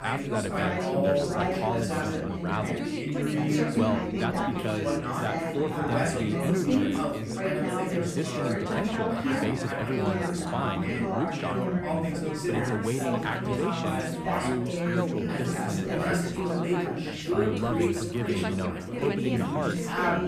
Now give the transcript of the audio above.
after that event, their psychology just unravels. Well, that's because that fourth density energy is existing in potential at the base of everyone's spine and the root chakra, but it's awaiting activation through spiritual discipline and effort, through loving, forgiving, you know, opening the heart.